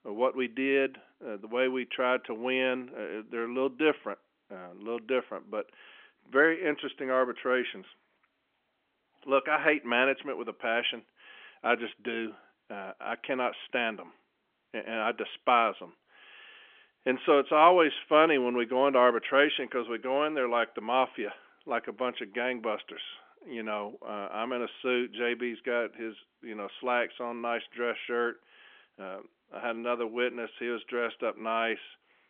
what we did, uh, the way we tried to win. Uh, they're a little different, uh, a little different, but very interesting arbitrations. Look, I hate management with a passion. I just do. Uh, I cannot stand them and I despise them. And so it's always funny when we go into arbitration because we go in there like the mafia, like a bunch of gangbusters. you know, uh, I'm in a suit, J b's got his you know slacks on nice dress shirt. Uh, i had another witness he was dressed up nice